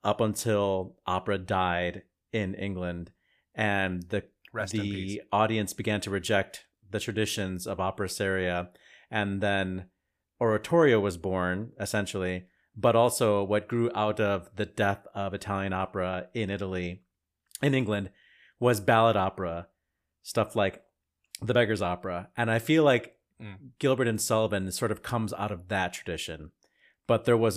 up until opera died in England, and the Rest the audience began to reject the traditions of opera seria, and then oratorio was born essentially. But also, what grew out of the death of Italian opera in Italy, in England, was ballad opera, stuff like The Beggar's Opera, and I feel like mm. Gilbert and Sullivan sort of comes out of that tradition. But there was